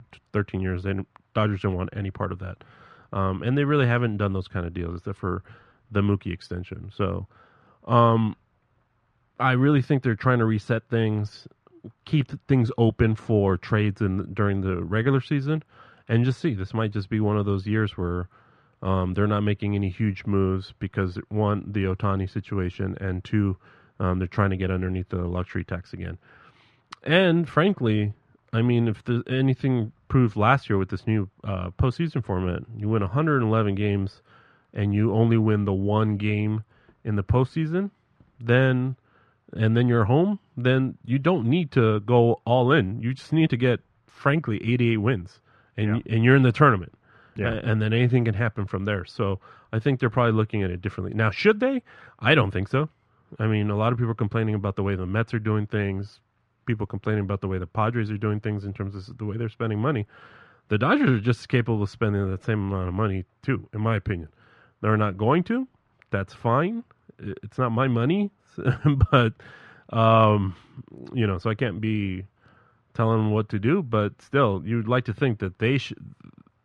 13 years. don't Dodgers didn't want any part of that. Um, and they really haven't done those kind of deals except for the Mookie extension. So um, I really think they're trying to reset things, keep things open for trades in, during the regular season, and just see. This might just be one of those years where um, they're not making any huge moves because, one, the Otani situation, and two, um, they're trying to get underneath the luxury tax again, and frankly, I mean, if there's anything proved last year with this new uh postseason format, you win 111 games, and you only win the one game in the postseason, then, and then you're home, then you don't need to go all in. You just need to get, frankly, 88 wins, and yeah. you, and you're in the tournament, yeah. and then anything can happen from there. So I think they're probably looking at it differently now. Should they? I don't think so. I mean, a lot of people are complaining about the way the Mets are doing things. People complaining about the way the Padres are doing things in terms of the way they're spending money. The Dodgers are just capable of spending that same amount of money too, in my opinion. They're not going to. That's fine. It's not my money, but um, you know, so I can't be telling them what to do. But still, you'd like to think that they should.